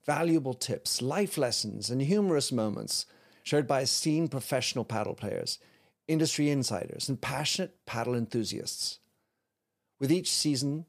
valuable tips, life lessons, and humorous moments shared by esteemed professional paddle players, industry insiders, and passionate paddle enthusiasts. With each season